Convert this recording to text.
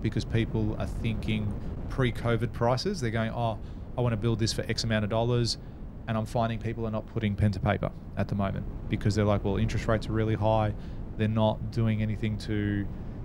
because people are thinking pre-COVID prices. They're going, "Oh, I want to build this for X amount of dollars," and I'm finding people are not putting pen to paper at the moment because they're like, "Well, interest rates are really high; they're not doing anything to